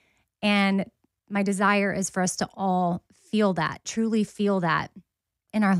and my desire is for us to all feel that truly feel that in our